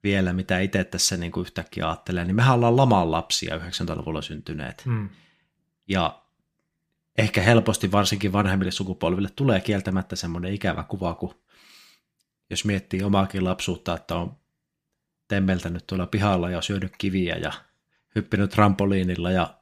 vielä mitä itse tässä niin kuin yhtäkkiä ajattelee, niin mehän ollaan laman lapsia 90-luvulla syntyneet. Hmm. Ja ehkä helposti varsinkin vanhemmille sukupolville tulee kieltämättä semmoinen ikävä kuva, kun jos miettii omaakin lapsuutta, että on temmeltänyt tuolla pihalla ja syönyt kiviä ja hyppinyt trampoliinilla ja